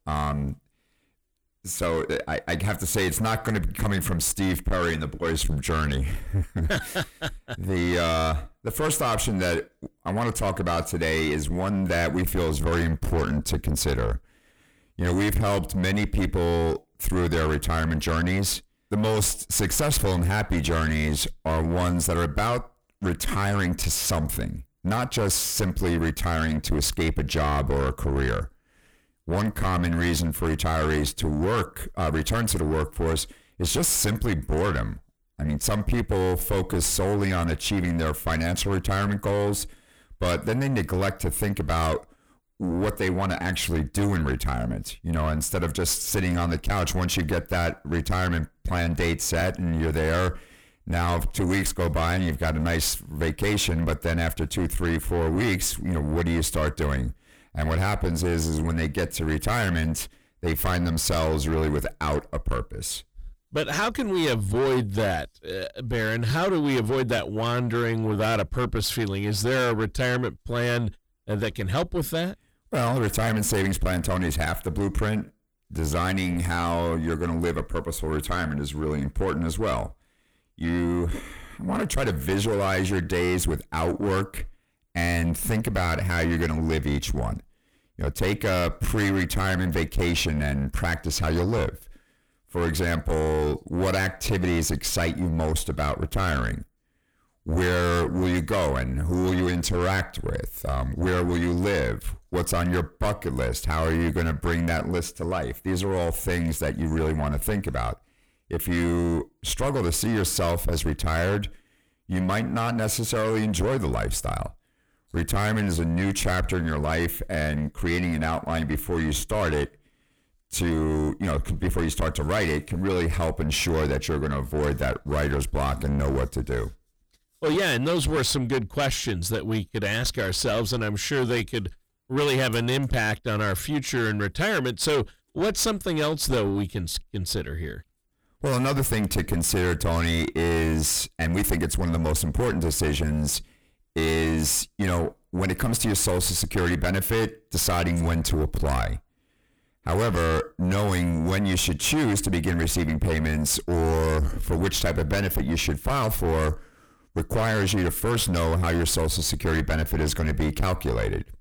Um, so I, I have to say, it's not going to be coming from Steve Perry and the boys from Journey. the, uh, the first option that I want to talk about today is one that we feel is very important to consider. You know, we've helped many people through their retirement journeys. The most successful and happy journeys are ones that are about retiring to something, not just simply retiring to escape a job or a career. One common reason for retirees to work, uh, return to the workforce, is just simply boredom. I mean, some people focus solely on achieving their financial retirement goals, but then they neglect to think about what they want to actually do in retirement. You know, instead of just sitting on the couch once you get that retirement plan date set and you're there now two weeks go by and you've got a nice vacation but then after two three four weeks you know what do you start doing and what happens is is when they get to retirement they find themselves really without a purpose. but how can we avoid that uh, baron how do we avoid that wandering without a purpose feeling is there a retirement plan that can help with that well the retirement savings plan tony is half the blueprint designing how you're going to live a purposeful retirement is really important as well you want to try to visualize your days without work and think about how you're going to live each one you know take a pre-retirement vacation and practice how you'll live for example what activities excite you most about retiring where will you go and who will you interact with um, where will you live what's on your bucket list how are you going to bring that list to life these are all things that you really want to think about if you struggle to see yourself as retired you might not necessarily enjoy the lifestyle retirement is a new chapter in your life and creating an outline before you start it to you know before you start to write it can really help ensure that you're going to avoid that writer's block and know what to do well yeah and those were some good questions that we could ask ourselves and i'm sure they could really have an impact on our future and retirement. So, what's something else though we can consider here? Well, another thing to consider, Tony, is and we think it's one of the most important decisions is, you know, when it comes to your Social Security benefit, deciding when to apply. However, knowing when you should choose to begin receiving payments or for which type of benefit you should file for requires you to first know how your Social Security benefit is going to be calculated